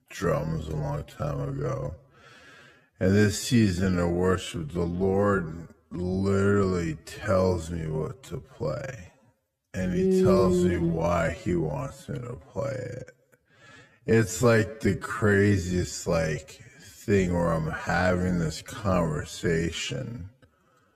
drums a long time ago and this season of worship the lord literally tells me what to play and he tells mm. me why he wants me to play it it's like the craziest like thing where i'm having this conversation